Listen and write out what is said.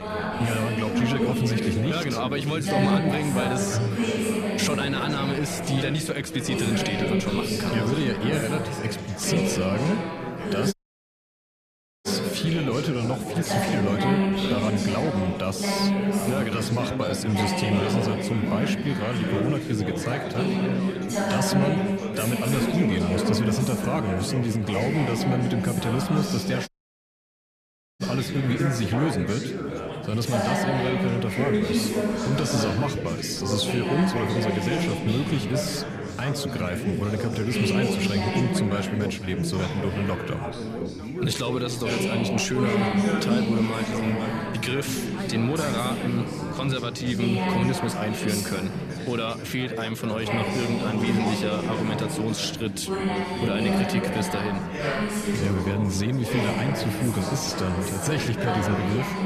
Ja, daran glaubt Zizek offensichtlich nicht. Ja, genau, aber ich wollte es doch mal anbringen, weil das, mhm schon eine Annahme ist, die da nicht so explizit drin steht, die man schon machen kann. Er ja, also. würde ja eher relativ explizit sagen, dass viele Leute oder noch viel zu viele Leute daran glauben, dass ja, genau. das machbar ist im System und dass uns halt zum Beispiel gerade die Corona-Krise gezeigt hat, dass man damit anders umgehen muss, dass wir das hinterfragen müssen, diesen Glauben, dass man mit dem Kapitalismus, dass der schon alles irgendwie in sich lösen wird, sondern dass man das eben radikal hinterfragen muss und dass es auch machbar ist, dass es für uns oder für unsere Gesellschaft möglich ist einzugreifen oder den Kapitalismus einzuschränken, um zum Beispiel Menschenleben zu retten durch einen Lockdown. Und ich glaube, das ist doch jetzt eigentlich ein schöner Teil, wo wir mal diesen Begriff, den moderaten, konservativen Kommunismus einführen können. Oder fehlt einem von euch noch irgendein wesentlicher Argumentationsstritt oder eine Kritik bis dahin? Ja, wir werden sehen, wie viel da einzuführen ist dann tatsächlich bei diesem Begriff